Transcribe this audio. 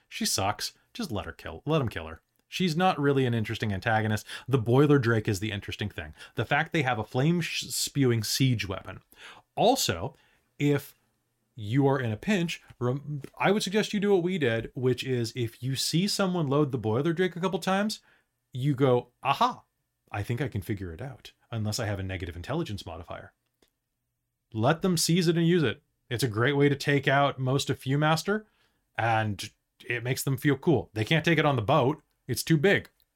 she sucks just let her kill let him kill her she's not really an interesting antagonist the boiler drake is the interesting thing the fact they have a flame spewing siege weapon also if you are in a pinch i would suggest you do what we did which is if you see someone load the boiler drake a couple times you go, aha, I think I can figure it out unless I have a negative intelligence modifier. Let them seize it and use it. It's a great way to take out most of Few Master and it makes them feel cool. They can't take it on the boat, it's too big.